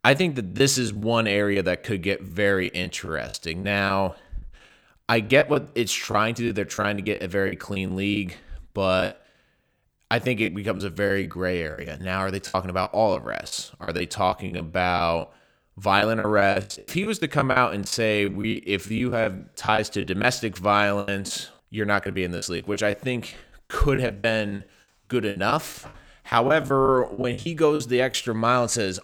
I think that this is one area that could get very interesting. Now, I get what it's trying to do. They're trying to get a very clean league, but I think it becomes a very gray area. Now are they talking about all arrests? Are they talking about violent arrests? If he was to come out and say we if you have ties to domestic violence, you're not gonna be in this league, which I think could have been Good enough. However, when he goes the extra mile and says